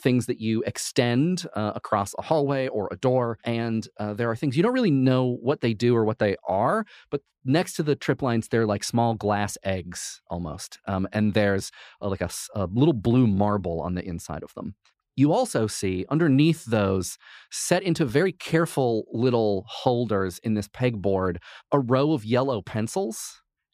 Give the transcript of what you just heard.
things that you extend uh, across a hallway or a door. And uh, there are things you don't really know what they do or what they are, but next to the trip lines, they're like small glass eggs almost. Um, and there's uh, like a, a little blue marble on the inside of them. You also see underneath those, set into very careful little holders in this pegboard, a row of yellow pencils.